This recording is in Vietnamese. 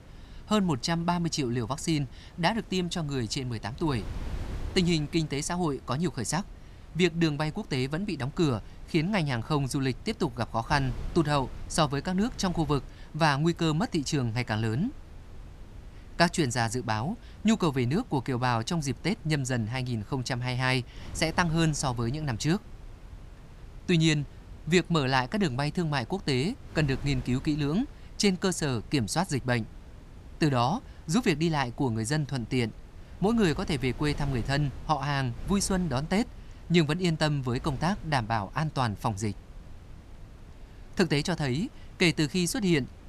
hơn 130 triệu liều vaccine đã được tiêm cho người trên 18 tuổi. Tình hình kinh tế xã hội có nhiều khởi sắc. Việc đường bay quốc tế vẫn bị đóng cửa khiến ngành hàng không du lịch tiếp tục gặp khó khăn, tụt hậu so với các nước trong khu vực và nguy cơ mất thị trường ngày càng lớn. Các chuyên gia dự báo, nhu cầu về nước của kiều bào trong dịp Tết nhâm dần 2022 sẽ tăng hơn so với những năm trước. Tuy nhiên, việc mở lại các đường bay thương mại quốc tế cần được nghiên cứu kỹ lưỡng trên cơ sở kiểm soát dịch bệnh. Từ đó, giúp việc đi lại của người dân thuận tiện, mỗi người có thể về quê thăm người thân, họ hàng vui xuân đón Tết nhưng vẫn yên tâm với công tác đảm bảo an toàn phòng dịch. Thực tế cho thấy, kể từ khi xuất hiện,